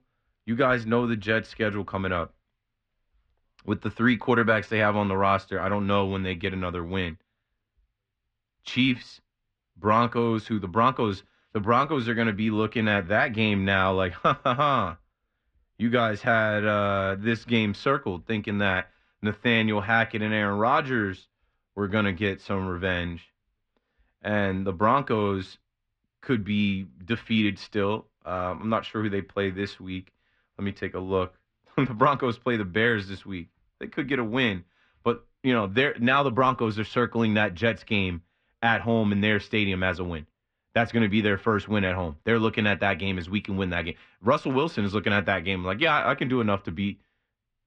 you guys know the Jets' schedule coming up with the three quarterbacks they have on the roster. I don't know when they get another win. Chiefs, Broncos. Who the Broncos? The Broncos are going to be looking at that game now. Like ha ha ha. You guys had uh, this game circled, thinking that Nathaniel Hackett and Aaron Rodgers were going to get some revenge. And the Broncos could be defeated still. Uh, I'm not sure who they play this week. Let me take a look. the Broncos play the Bears this week. They could get a win. But, you know, they're, now the Broncos are circling that Jets game at home in their stadium as a win. That's going to be their first win at home. They're looking at that game as we can win that game. Russell Wilson is looking at that game like, yeah, I can do enough to beat